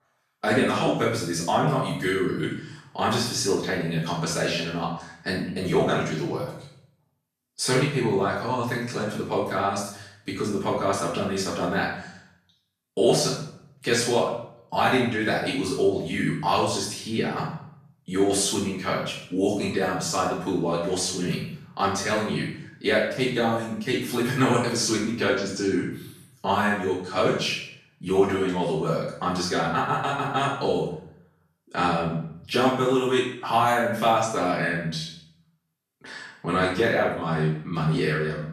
Again, the whole purpose of this, I'm not your guru. I'm just facilitating a conversation and not, and, and you're going to do the work. So many people are like, Oh, thanks, Glenn, for the podcast. Because of the podcast, I've done this. I've done that. Awesome. Guess what? I didn't do that. It was all you. I was just here, your swimming coach walking down beside the pool while you're swimming. I'm telling you, yep, keep going, keep flipping or whatever swimming coaches do. I am your coach. You're doing all the work. I'm just going, uh, uh, uh, uh, uh or um, jump a little bit higher and faster. And when I get out of my money area,